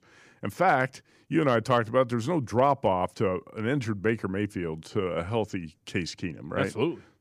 In fact, you and I talked about it, there's no drop off to an injured Baker Mayfield to a healthy Case Keenum, right? Absolutely,